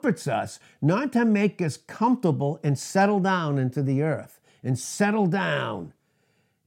us not to make us comfortable and settle down into the earth and settle down